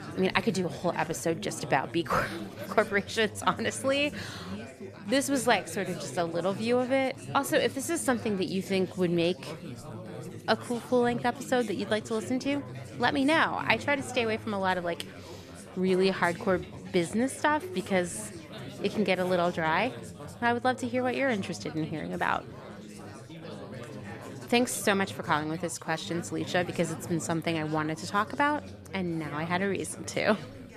I mean, I could do a whole episode just about b Cor- corporations, honestly. This was like sort of just a little view of it. Also, if this is something that you think would make a cool full-length episode that you'd like to listen to, let me know. I try to stay away from a lot of like really hardcore business stuff because it can get a little dry. I would love to hear what you're interested in hearing about thanks so much for calling with this question salisha because it's been something i wanted to talk about and now i had a reason to